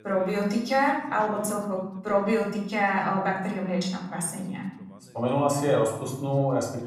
probiotika alebo celkovo probiotika baktérie mliečného kvasenia. Spomenula si aj rozpustnú,